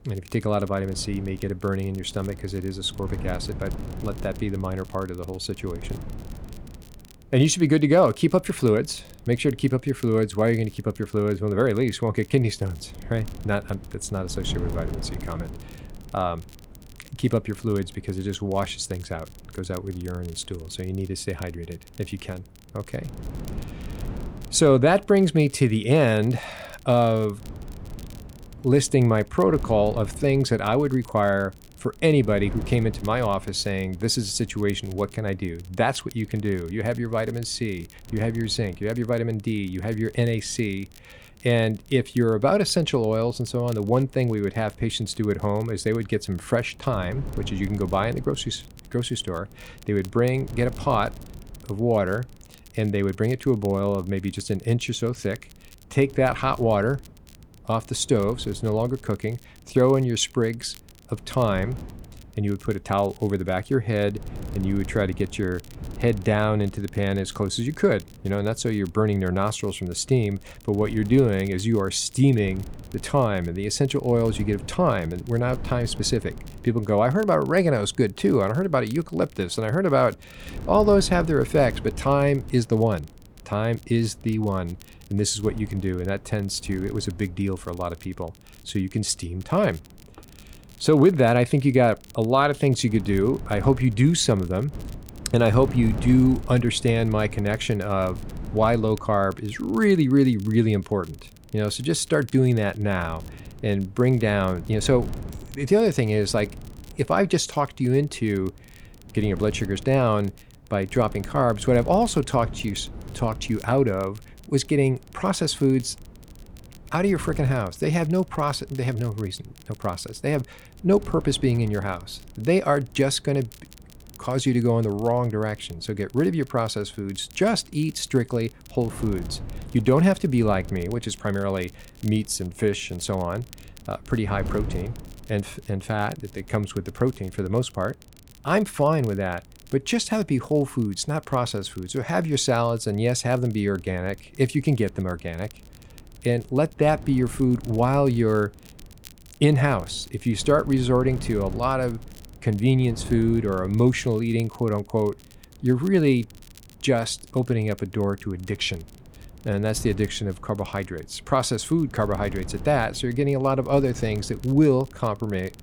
and if you take a lot of vitamin C, you may get a burning in your stomach because it is ascorbic acid. But let that be the minor part of the whole situation. And you should be good to go. Keep up your fluids. Make sure to keep up your fluids. Why are you going to keep up your fluids? Well, at the very least, you won't get kidney stones, right? Not um, that's not associated with vitamin C. Comment. Um, Keep up your fluids because it just washes things out, it goes out with urine and stool. So, you need to stay hydrated if you can. Okay. So, that brings me to the end of listing my protocol of things that I would require for anybody who came into my office saying, This is a situation. What can I do? That's what you can do. You have your vitamin C, you have your zinc, you have your vitamin D, you have your NAC and if you're about essential oils and so on the one thing we would have patients do at home is they would get some fresh thyme which is you can go buy in the grocery grocery store they would bring get a pot of water and they would bring it to a boil of maybe just an inch or so thick take that hot water off the stove so it's no longer cooking throw in your sprigs of thyme and you would put a towel over the back of your head and you would try to get your head down into the pan as close as you could, you know, and that's so you're burning their your nostrils from the steam. But what you're doing is you are steaming the thyme and the essential oils you give thyme. And we're not time specific. People can go, I heard about oregano is good too. And I heard about a eucalyptus and I heard about all those have their effects, but time is the one. Time is the one. And this is what you can do. And that tends to, it was a big deal for a lot of people. So you can steam thyme. So with that, I think you got a lot of things you could do. I hope you do some of them. And I hope you do understand my connection of why low carb is really, really, really important. You know, so just start doing that now and bring down. You know, so the, the other thing is like if I've just talked you into getting your blood sugars down by dropping carbs, what I've also talked you talked you out of was getting processed foods out of your freaking house. They have no process. They have no reason. No process. They have no purpose being in your house. They are just gonna. Be, cause you to go in the wrong direction so get rid of your processed foods just eat strictly whole foods you don't have to be like me which is primarily meats and fish and so on uh, pretty high protein and f- and fat that comes with the protein for the most part I'm fine with that but just have it be whole foods not processed foods so have your salads and yes have them be organic if you can get them organic and let that be your food while you're in-house if you start resorting to a lot of, convenience food or emotional eating quote unquote you're really just opening up a door to addiction and that's the addiction of carbohydrates processed food carbohydrates at that so you're getting a lot of other things that will